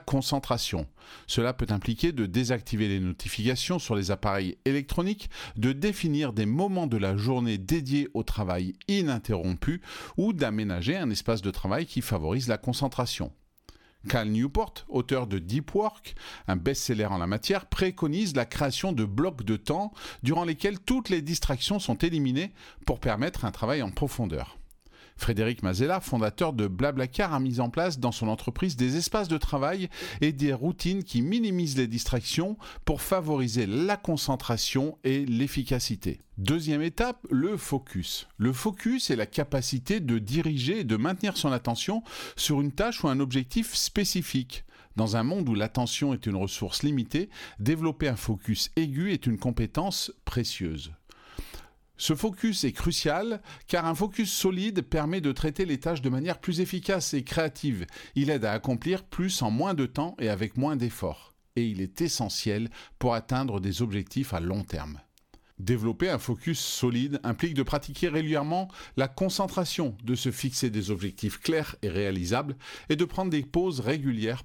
concentration. Cela peut impliquer de désactiver les notifications sur les appareils électroniques, de définir des moments de la journée dédiés au travail ininterrompu ou d'aménager un espace de travail qui favorise la concentration. Carl Newport, auteur de Deep Work, un best-seller en la matière, préconise la création de blocs de temps durant lesquels toutes les distractions sont éliminées pour permettre un travail en profondeur. Frédéric Mazella, fondateur de Blablacar, a mis en place dans son entreprise des espaces de travail et des routines qui minimisent les distractions pour favoriser la concentration et l'efficacité. Deuxième étape, le focus. Le focus est la capacité de diriger et de maintenir son attention sur une tâche ou un objectif spécifique. Dans un monde où l'attention est une ressource limitée, développer un focus aigu est une compétence précieuse. Ce focus est crucial car un focus solide permet de traiter les tâches de manière plus efficace et créative. Il aide à accomplir plus en moins de temps et avec moins d'efforts. Et il est essentiel pour atteindre des objectifs à long terme. Développer un focus solide implique de pratiquer régulièrement la concentration, de se fixer des objectifs clairs et réalisables et de prendre des pauses régulières